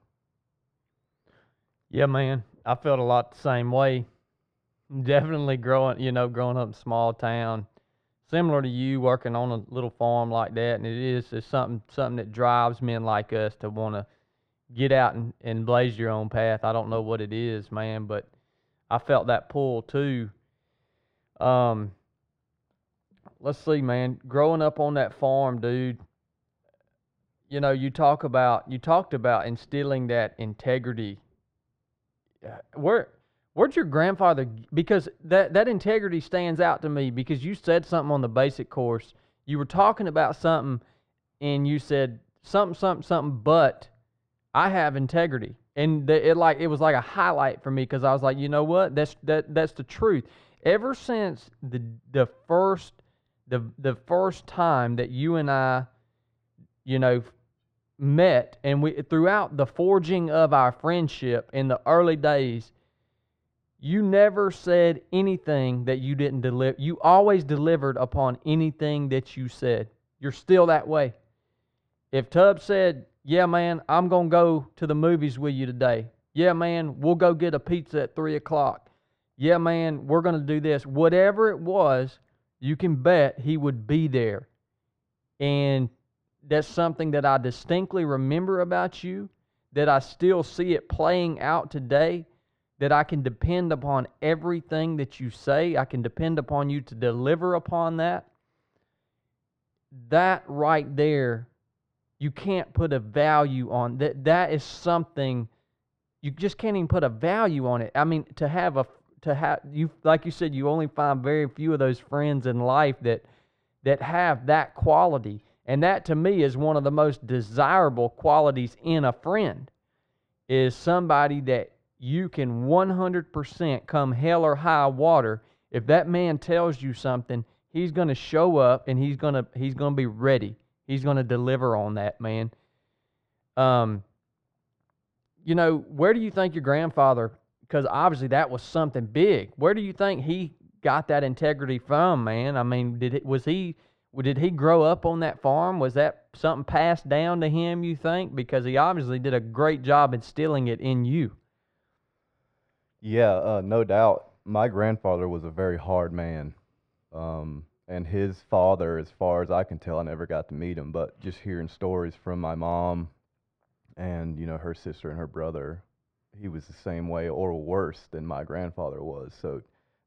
Yeah, man, I felt a lot the same way. Definitely growing, you know, growing up in a small town, similar to you, working on a little farm like that, and it is something something that drives men like us to want to get out and, and blaze your own path. I don't know what it is, man, but I felt that pull too. Um, let's see man, growing up on that farm, dude, you know you talk about you talked about instilling that integrity where where'd your grandfather because that that integrity stands out to me because you said something on the basic course, you were talking about something and you said something something something but I have integrity. And it like it was like a highlight for me because I was like, you know what? That's that that's the truth. Ever since the the first the the first time that you and I, you know, met, and we throughout the forging of our friendship in the early days, you never said anything that you didn't deliver. You always delivered upon anything that you said. You're still that way. If Tubbs said. Yeah, man, I'm going to go to the movies with you today. Yeah, man, we'll go get a pizza at three o'clock. Yeah, man, we're going to do this. Whatever it was, you can bet he would be there. And that's something that I distinctly remember about you, that I still see it playing out today, that I can depend upon everything that you say. I can depend upon you to deliver upon that. That right there. You can't put a value on that. That is something you just can't even put a value on it. I mean, to have a to have you like you said, you only find very few of those friends in life that that have that quality, and that to me is one of the most desirable qualities in a friend is somebody that you can one hundred percent come hell or high water. If that man tells you something, he's going to show up and he's gonna he's going to be ready. He's going to deliver on that, man. Um you know, where do you think your grandfather cuz obviously that was something big. Where do you think he got that integrity from, man? I mean, did it, was he did he grow up on that farm? Was that something passed down to him, you think? Because he obviously did a great job instilling it in you. Yeah, uh, no doubt. My grandfather was a very hard man. Um and his father as far as I can tell I never got to meet him but just hearing stories from my mom and you know her sister and her brother he was the same way or worse than my grandfather was so